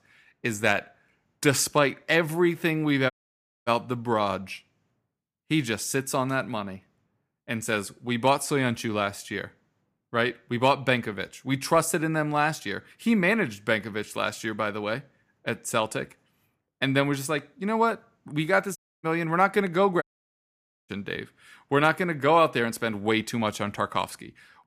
is that despite everything we've ever about the broj, he just sits on that money and says, We bought Soyanchu last year, right? We bought Benkovich. We trusted in them last year. He managed Benkovich last year, by the way, at Celtic. And then we're just like, you know what? We got this million. We're not going to go grab mentioned, Dave. We're not going to go out there and spend way too much on Tarkovsky.